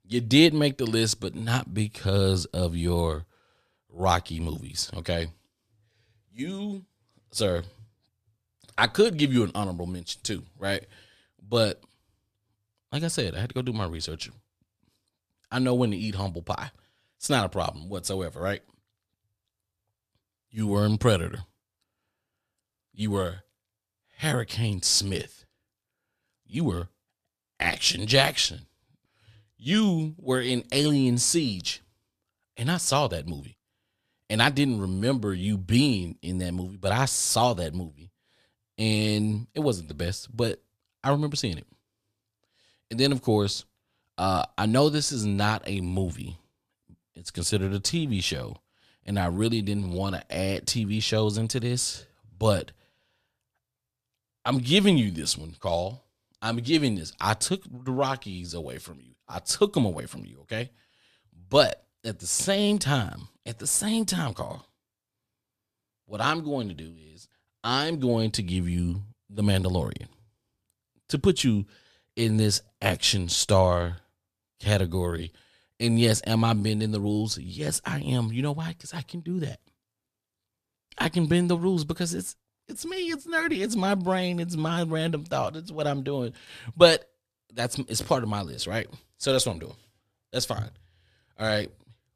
You did make the list, but not because of your Rocky movies, okay? You, sir, I could give you an honorable mention too, right? But, like I said, I had to go do my research. I know when to eat humble pie. It's not a problem whatsoever, right? You were in Predator. You were Hurricane Smith. You were action jackson you were in alien siege and i saw that movie and i didn't remember you being in that movie but i saw that movie and it wasn't the best but i remember seeing it and then of course uh, i know this is not a movie it's considered a tv show and i really didn't want to add tv shows into this but i'm giving you this one call I'm giving this. I took the Rockies away from you. I took them away from you. Okay. But at the same time, at the same time, Carl, what I'm going to do is I'm going to give you the Mandalorian to put you in this action star category. And yes, am I bending the rules? Yes, I am. You know why? Because I can do that. I can bend the rules because it's it's me it's nerdy it's my brain it's my random thought it's what i'm doing but that's it's part of my list right so that's what i'm doing that's fine all right